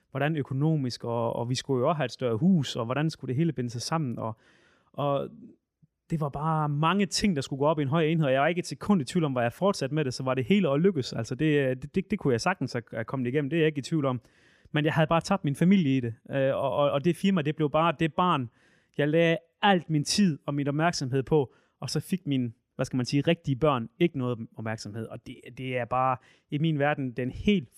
hvordan økonomisk, og, og, vi skulle jo også have et større hus, og hvordan skulle det hele binde sig sammen. Og, og det var bare mange ting der skulle gå op i en høj enhed. Jeg var ikke et sekund i tvivl om var jeg fortsat med det, så var det hele og lykkes. Altså det det, det det kunne jeg sagtens have komme igennem, det er jeg ikke i tvivl om. Men jeg havde bare tabt min familie i det. Og, og, og det firma det blev bare det barn. Jeg lagde alt min tid og min opmærksomhed på, og så fik mine, hvad skal man sige, rigtige børn ikke noget opmærksomhed. Og det, det er bare i min verden den helt